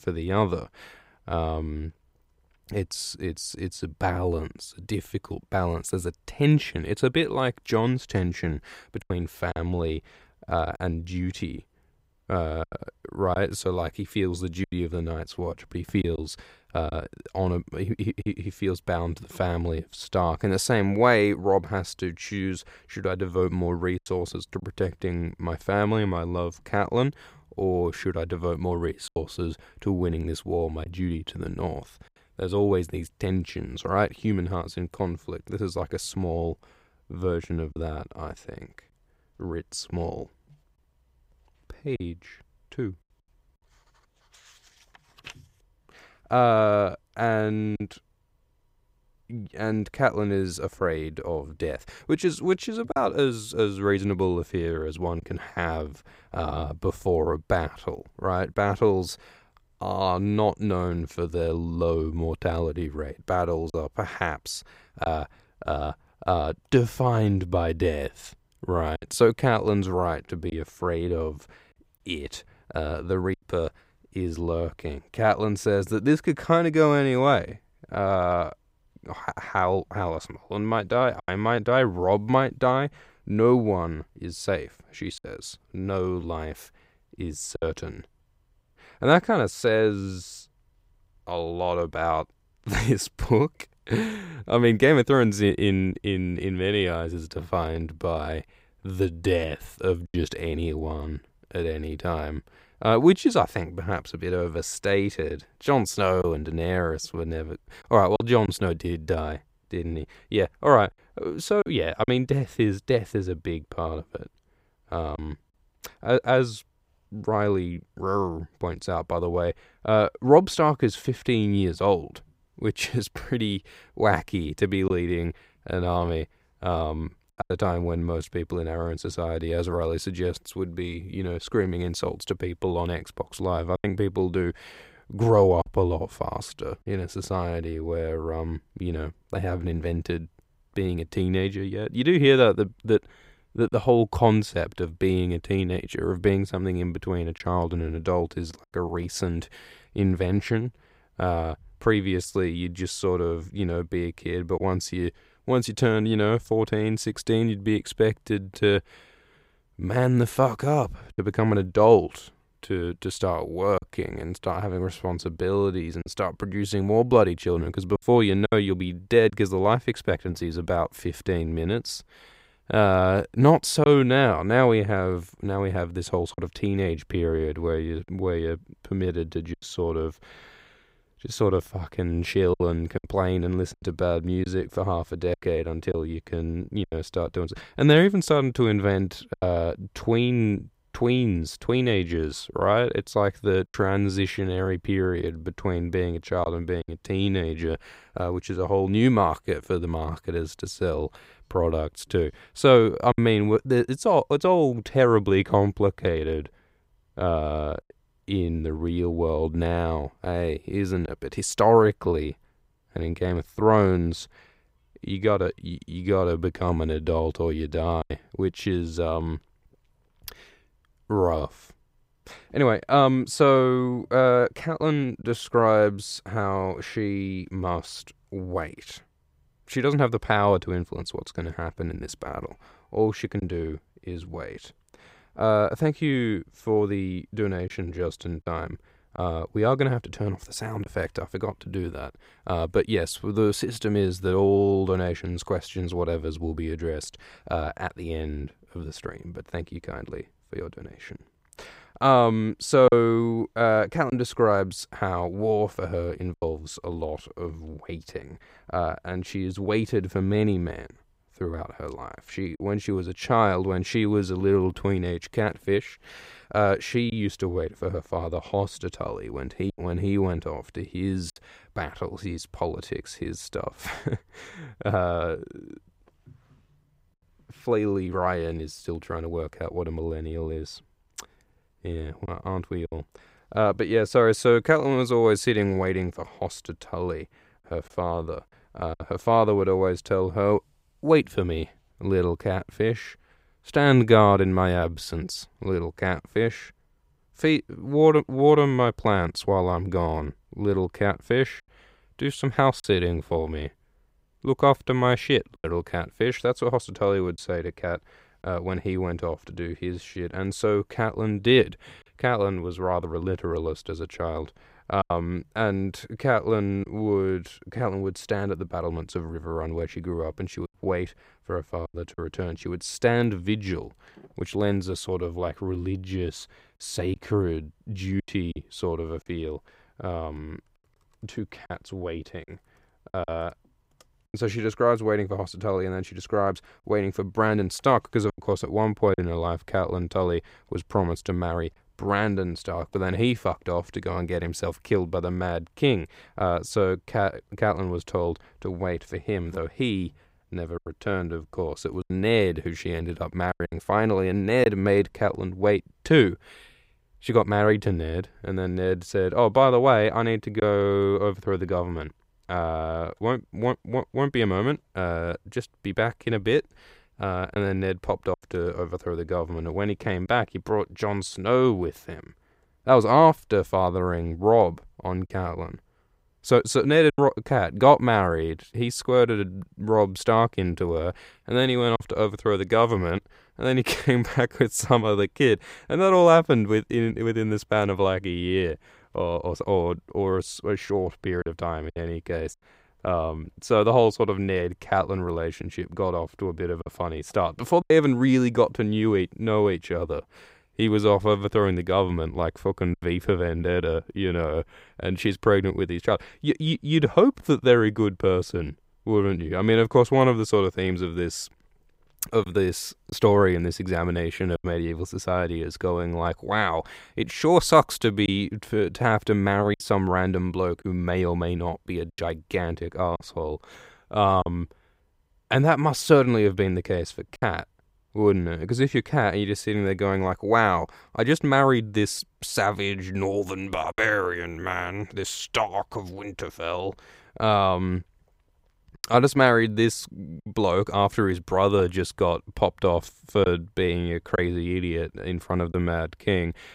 for the other. Um. It's it's it's a balance, a difficult balance. There's a tension. It's a bit like John's tension between family uh, and duty, uh, right? So like he feels the duty of the Night's Watch. But he feels uh, on a, he, he, he feels bound to the family of Stark. In the same way, Rob has to choose: should I devote more resources to protecting my family, and my love, Catlin, or should I devote more resources to winning this war, my duty to the North? There's always these tensions, right? Human hearts in conflict. This is like a small version of that, I think. Writ small. Page two. Uh and and Catelyn is afraid of death. Which is which is about as as reasonable a fear as one can have uh before a battle, right? Battles are not known for their low mortality rate. Battles are perhaps uh, uh, uh, defined by death, right? So Catelyn's right to be afraid of it. Uh, the Reaper is lurking. Catelyn says that this could kind of go any way. Uh, Hal, Alice, Mullen might die. I might die. Rob might die. No one is safe. She says no life is certain. And that kind of says a lot about this book. I mean, Game of Thrones in in in many eyes is defined by the death of just anyone at any time, uh, which is, I think, perhaps a bit overstated. Jon Snow and Daenerys were never. All right, well, Jon Snow did die, didn't he? Yeah. All right. So yeah, I mean, death is death is a big part of it. Um, as Riley points out, by the way, uh, Rob Stark is 15 years old, which is pretty wacky to be leading an army um, at a time when most people in our own society, as Riley suggests, would be, you know, screaming insults to people on Xbox Live. I think people do grow up a lot faster in a society where, um, you know, they haven't invented being a teenager yet. You do hear that that. that that the whole concept of being a teenager of being something in between a child and an adult is like a recent invention uh, previously you'd just sort of you know be a kid but once you once you turned you know 14 16 you'd be expected to man the fuck up to become an adult to to start working and start having responsibilities and start producing more bloody children because before you know you'll be dead cuz the life expectancy is about 15 minutes uh, not so now. Now we have now we have this whole sort of teenage period where you where you're permitted to just sort of just sort of fucking chill and complain and listen to bad music for half a decade until you can you know start doing. Something. And they're even starting to invent uh, tween tweens, tweenagers. Right? It's like the transitionary period between being a child and being a teenager, uh, which is a whole new market for the marketers to sell. Products too, so I mean, it's all it's all terribly complicated uh, in the real world now, eh? Isn't it? But historically, and in Game of Thrones, you gotta you gotta become an adult or you die, which is um rough. Anyway, um, so uh, Catelyn describes how she must wait. She doesn't have the power to influence what's going to happen in this battle. All she can do is wait. Uh, thank you for the donation just in time. Uh, we are going to have to turn off the sound effect. I forgot to do that. Uh, but yes, the system is that all donations, questions, whatevers will be addressed uh, at the end of the stream. But thank you kindly for your donation. Um, so, uh, Callum describes how war for her involves a lot of waiting, uh, and she has waited for many men throughout her life. She, when she was a child, when she was a little tweenage catfish, uh, she used to wait for her father, Hoster when he, when he went off to his battles, his politics, his stuff. uh, Flaily Ryan is still trying to work out what a millennial is. Yeah, well, aren't we all? Uh, but yeah, sorry. So Catelyn was always sitting, waiting for Hoster Tully, her father. Uh, her father would always tell her, "Wait for me, little catfish. Stand guard in my absence, little catfish. Feet, water water my plants while I'm gone, little catfish. Do some house sitting for me. Look after my shit, little catfish." That's what Hoster Tully would say to Cat. Uh, when he went off to do his shit and so Catelyn did. Catelyn was rather a literalist as a child. Um and Catelyn would Catelyn would stand at the battlements of River Run where she grew up and she would wait for her father to return. She would stand vigil, which lends a sort of like religious, sacred duty sort of a feel, um to cat's waiting. Uh and so she describes waiting for Hossa Tully, and then she describes waiting for Brandon Stark, because of course at one point in her life, Catelyn Tully was promised to marry Brandon Stark, but then he fucked off to go and get himself killed by the Mad King. Uh, so C- Catelyn was told to wait for him, though he never returned. Of course, it was Ned who she ended up marrying finally, and Ned made Catelyn wait too. She got married to Ned, and then Ned said, "Oh, by the way, I need to go overthrow the government." Uh, won't, won't, won't be a moment, uh, just be back in a bit. Uh, and then Ned popped off to overthrow the government. And when he came back, he brought Jon Snow with him. That was after fathering Rob on Catelyn. So so Ned and Ro- Cat got married, he squirted Rob Stark into her, and then he went off to overthrow the government, and then he came back with some other kid. And that all happened within, within the span of like a year. Or or or a, or a short period of time. In any case, um, so the whole sort of Ned Catlin relationship got off to a bit of a funny start. Before they even really got to knew each, know each other, he was off overthrowing the government like fucking V for Vendetta, you know. And she's pregnant with his child. Y- you'd hope that they're a good person, wouldn't you? I mean, of course, one of the sort of themes of this of this story and this examination of medieval society is going like wow it sure sucks to be to, to have to marry some random bloke who may or may not be a gigantic asshole um and that must certainly have been the case for cat wouldn't it because if you're cat you're just sitting there going like wow i just married this savage northern barbarian man this stark of winterfell um I just married this bloke after his brother just got popped off for being a crazy idiot in front of the mad king,